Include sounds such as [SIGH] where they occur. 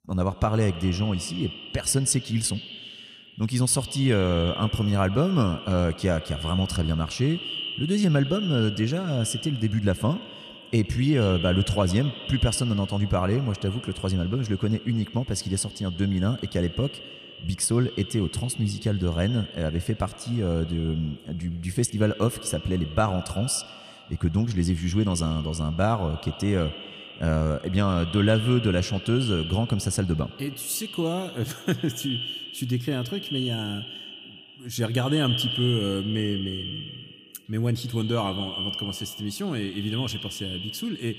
en avoir parlé avec des gens ici et personne ne sait qui ils sont. Donc, ils ont sorti euh, un premier album euh, qui, a, qui a vraiment très bien marché. Le deuxième album, euh, déjà, c'était le début de la fin. Et puis, euh, bah, le troisième, plus personne n'en a entendu parler. Moi, je t'avoue que le troisième album, je le connais uniquement parce qu'il est sorti en 2001 et qu'à l'époque, Big Soul était au Transmusical de Rennes et avait fait partie euh, de, du, du festival off qui s'appelait Les Bars en trance. Et que donc je les ai vus jouer dans un, dans un bar euh, qui était euh, euh, eh bien, de l'aveu de la chanteuse, euh, grand comme sa salle de bain. Et tu sais quoi [LAUGHS] Tu décris tu un truc, mais il y a. J'ai regardé un petit peu euh, mes, mes, mes One Hit Wonder avant, avant de commencer cette émission, et évidemment j'ai pensé à Big Soul, et